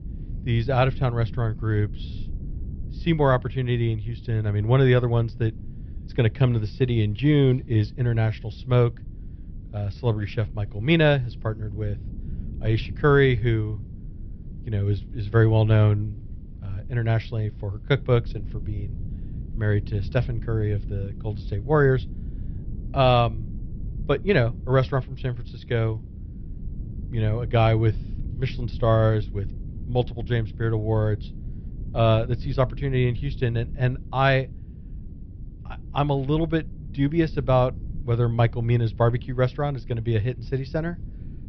these out of town restaurant groups see more opportunity in Houston. I mean, one of the other ones that it's going to come to the city in June is International Smoke. Uh, celebrity chef Michael Mina has partnered with Aisha Curry, who you know is, is very well known uh, internationally for her cookbooks and for being married to Stephen Curry of the Golden State Warriors. Um, but you know, a restaurant from San Francisco, you know, a guy with Michelin stars, with multiple James Beard awards, uh, that sees opportunity in Houston, and and I, I'm a little bit dubious about. Whether Michael Mina's barbecue restaurant is going to be a hit in city center,